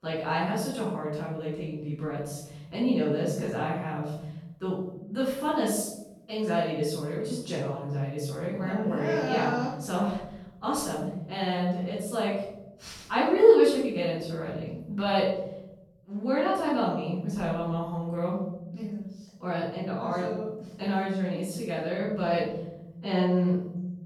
Like I have such a hard time with like taking deep breaths, and you know this because I have. The, the funnest anxiety disorder which is general anxiety disorder where Hell i'm worried yeah. yeah so awesome and it's like i really wish i could get into running, but we're not talking about me we're talking about my homegirl yes or and our so. and our journeys together but in